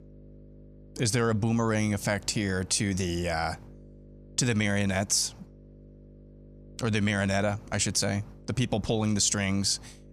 Is there a boomerang effect here to the, uh, to the marionettes or the marionetta, I should say? The people pulling the strings.